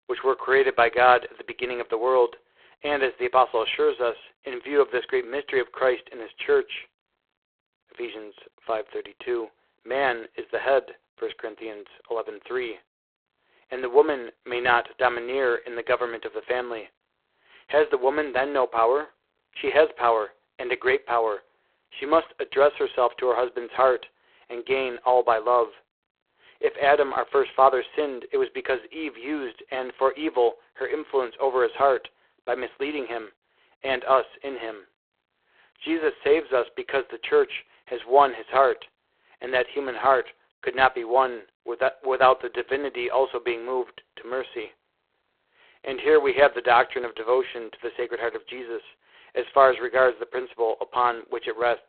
which were created by God at the beginning of the world, and as the apostle assures us, in view of this great mystery of Christ and His Church, Ephesians 5:32. Man is the head, 1 Corinthians 11:3, and the woman may not domineer in the government of the family. Has the woman then no power? She has power, and a great power. She must address herself to her husband's heart and gain all by love. If Adam, our first father, sinned, it was because Eve used and for evil her influence over his heart by misleading him and us in him. Jesus saves us because the church has won his heart, and that human heart could not be won without the divinity also being moved to mercy. And here we have the doctrine of devotion to the Sacred Heart of Jesus. As far as regards the principle upon which it